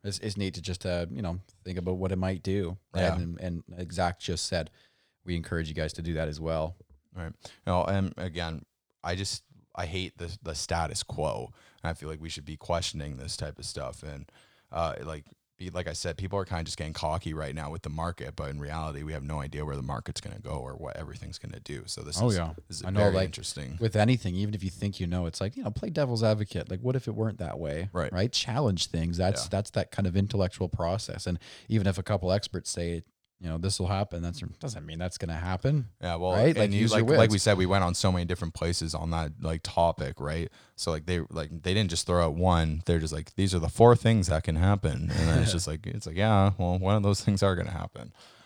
it's, it's neat to just uh you know think about what it might do and yeah. and zach just said we encourage you guys to do that as well All Right. oh no, and again i just i hate the, the status quo and i feel like we should be questioning this type of stuff and uh like like i said people are kind of just getting cocky right now with the market but in reality we have no idea where the market's going to go or what everything's going to do so this oh, is, yeah. this is I know, very like, interesting with anything even if you think you know it's like you know play devil's advocate like what if it weren't that way right, right? challenge things that's yeah. that's that kind of intellectual process and even if a couple experts say you know this will happen. That's doesn't mean that's going to happen. Yeah, well, right? and like, like, like we said, we went on so many different places on that like topic, right? So like they like they didn't just throw out one. They're just like these are the four things that can happen, and then it's just like it's like yeah, well, one of those things are going to happen.